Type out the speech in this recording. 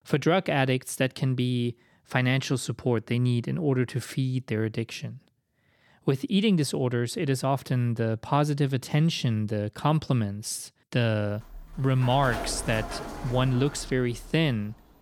For drug addicts, that can be financial support they need in order to feed their addiction. With eating disorders, it is often the positive attention, the compliments, the remarks that one looks very thin,